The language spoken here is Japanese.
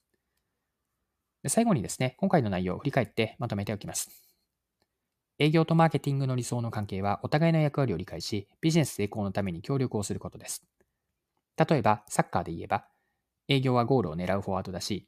。最後にですね、今回の内容を振り返ってまとめておきます。営業とマーケティングの理想の関係は、お互いの役割を理解し、ビジネス成功のために協力をすることです。例えば、サッカーで言えば、営業はゴールを狙うフォワードだし